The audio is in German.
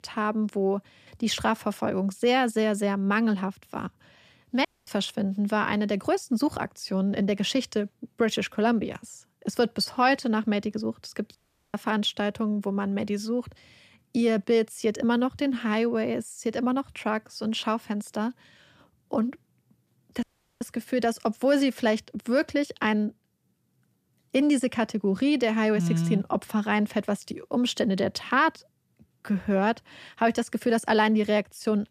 haben, wo die Strafverfolgung sehr, sehr, sehr mangelhaft war. Maddys Verschwinden war eine der größten Suchaktionen in der Geschichte British Columbias. Es wird bis heute nach Maddie gesucht. Es gibt Jahr Veranstaltungen, wo man Maddie sucht. Ihr Bild ziert immer noch den Highways, sieht immer noch Trucks und Schaufenster. Und deswegen das Gefühl, dass obwohl sie vielleicht wirklich ein in diese Kategorie der Highway hm. 16 Opfer reinfällt, was die Umstände der Tat gehört, habe ich das Gefühl, dass allein die Reaktion